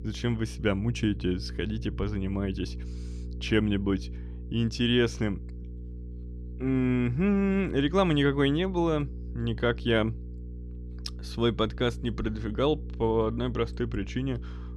зачем вы себя мучаете? Сходите, позанимайтесь чем-нибудь интересным. Mm-hmm. Рекламы никакой не было, никак я свой подкаст не продвигал по одной простой причине: